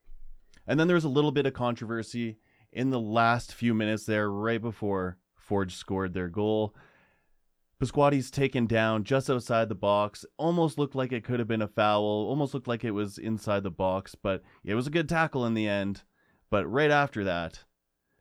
And then there was a little bit of controversy in the last few minutes there, right before Forge scored their goal. Pasquati's taken down just outside the box. Almost looked like it could have been a foul. Almost looked like it was inside the box, but it was a good tackle in the end. But right after that,